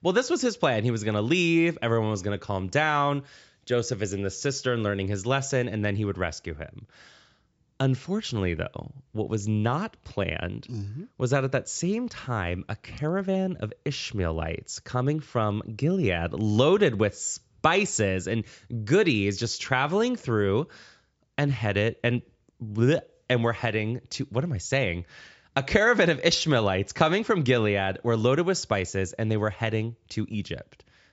Well, this was his plan. He was going to leave. Everyone was going to calm down. Joseph is in the cistern learning his lesson, and then he would rescue him. Unfortunately, though, what was not planned mm-hmm. was that at that same time, a caravan of Ishmaelites coming from Gilead, loaded with spices and goodies, just traveling through and headed and bleh, and we're heading to. What am I saying? A caravan of Ishmaelites coming from Gilead were loaded with spices and they were heading to Egypt.